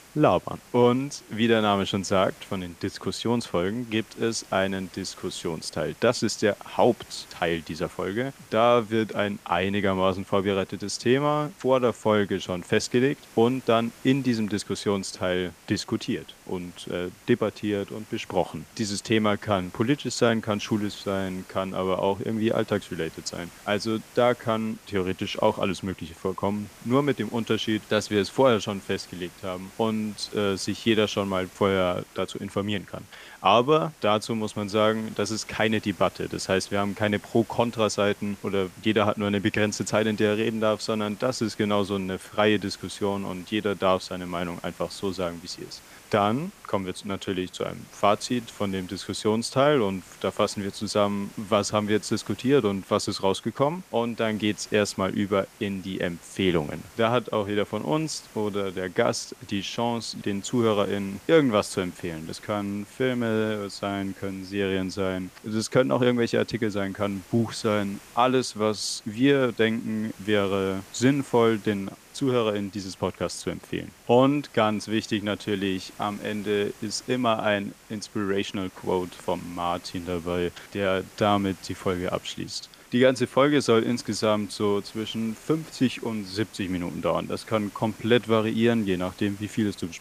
Labern und wie der Name schon sagt, von den Diskussionsfolgen gibt es einen Diskussionsteil. Das ist der Hauptteil dieser Folge. Da wird ein einigermaßen vorbereitetes Thema vor der Folge schon festgelegt und dann in diesem Diskussionsteil diskutiert und äh, debattiert und besprochen. Dieses Thema kann politisch sein, kann schulisch sein, kann aber auch irgendwie alltagsrelated sein. Also da kann theoretisch auch alles Mögliche vorkommen, nur mit dem Unterschied, dass wir es vorher schon festgelegt haben und und, äh, sich jeder schon mal vorher dazu informieren kann. Aber dazu muss man sagen, das ist keine Debatte. Das heißt, wir haben keine pro kontra seiten oder jeder hat nur eine begrenzte Zeit, in der er reden darf, sondern das ist genauso eine freie Diskussion und jeder darf seine Meinung einfach so sagen, wie sie ist. Dann kommen wir natürlich zu einem Fazit von dem Diskussionsteil und da fassen wir zusammen, was haben wir jetzt diskutiert und was ist rausgekommen? Und dann geht es erstmal über in die Empfehlungen. Da hat auch jeder von uns oder der Gast die Chance, den Zuhörer in irgendwas zu empfehlen. Das können Filme sein, können Serien sein. Es können auch irgendwelche Artikel sein, kann ein Buch sein, alles was wir denken, wäre sinnvoll den Zuhörer in dieses Podcast zu empfehlen. Und ganz wichtig natürlich, am Ende ist immer ein Inspirational Quote von Martin dabei, der damit die Folge abschließt. Die ganze Folge soll insgesamt so zwischen 50 und 70 Minuten dauern. Das kann komplett variieren, je nachdem, wie viel es zu